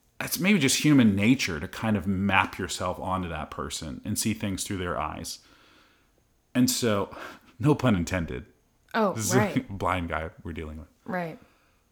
That's maybe just human nature to kind of map yourself onto that person and see things through their eyes. And so, no pun intended. Oh, this is right. a blind guy we're dealing with. Right.